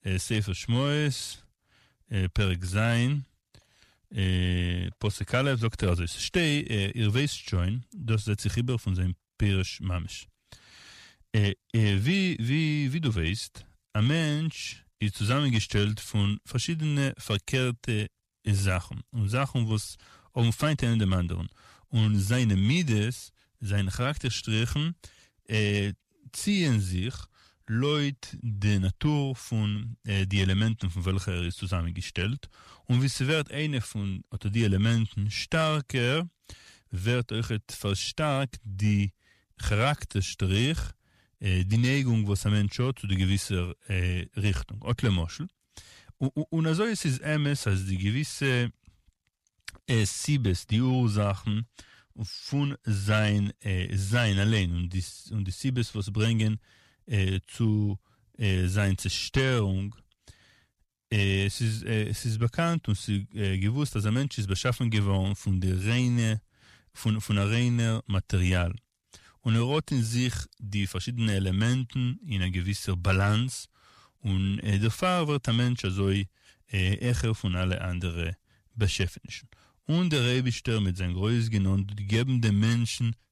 סייפה שמואס, פרק זין, פוסק א', דוקטור אזוייס שתי, ערבי שצוין, דוש זה צי חיבר פונזיים פירש ממש. Wie, wie, wie du weißt, ein Mensch ist zusammengestellt von verschiedenen verkehrten Sachen. Und Sachen, was auch ein Feind dem anderen. Und seine Mides, seine Charakterstrichen, ziehen sich Leute der Natur von, äh, die Elementen, von welcher er ist zusammengestellt. Und wenn wird, eine von, oder die Elementen stärker, wird euch verstärkt die Charakterstrich, die Neigung was ein Mensch hat, zu der gewissen äh, Richtung. Und, und so also ist es immer, als die gewisse äh, Sibes, die Ursachen von sein äh, Sein allein. Und die, die Sibes was bringen äh, zu äh, seiner Zerstörung. Äh, es, ist, äh, es ist bekannt und sie, äh, gewusst, dass ein Mensch ist beschaffen von beschaffen, einfach von wurde. Von reinen Material. אונרוטינסיך דיפרשית באלמנטים, אינה גביסר בלאנס, אונדר פאר וטמנט שזוהי איכר פונה לאנדרה בשפן שלו. אונדר רייב שטר מדזן גרויזגנון דגב דמנטים